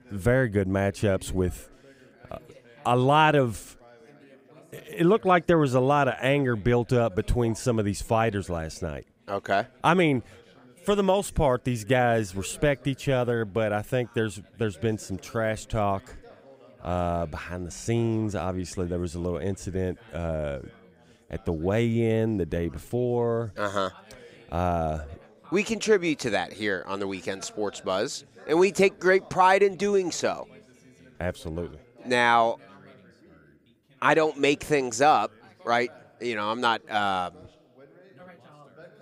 very good matchups with a lot of it looked like there was a lot of anger built up between some of these fighters last night okay i mean for the most part these guys respect each other but i think there's there's been some trash talk uh, behind the scenes obviously there was a little incident uh, at the weigh-in the day before uh-huh uh we contribute to that here on the weekend sports buzz and we take great pride in doing so absolutely now I don't make things up, right? You know, I'm not. Um,